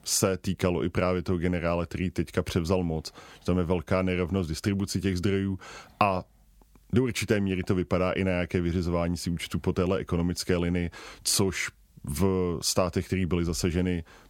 se týkalo i právě toho generála, který teďka převzal moc. tam je velká nerovnost distribuci těch zdrojů a do určité míry to vypadá i na nějaké vyřizování si účtu po téhle ekonomické linii, což v státech, které byly zaseženy